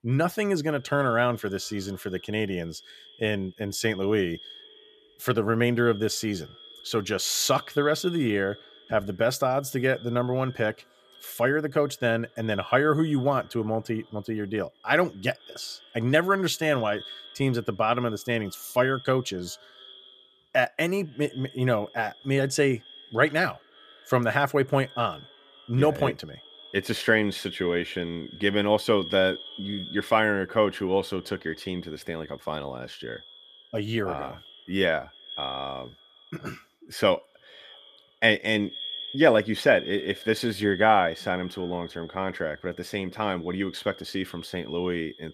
Nothing is going to turn around for this season for the Canadians in in St. Louis for the remainder of this season. So just suck the rest of the year, have the best odds to get the number one pick, fire the coach, then and then hire who you want to a multi multi year deal. I don't get this. I never understand why teams at the bottom of the standings fire coaches at any, you know, at me. I'd say right now, from the halfway point on. You no know, point it, to me. It's a strange situation, given also that you you're firing a coach who also took your team to the Stanley Cup final last year, a year uh, ago. Yeah. Uh, so, and, and yeah, like you said, if, if this is your guy, sign him to a long term contract. But at the same time, what do you expect to see from Saint Louis in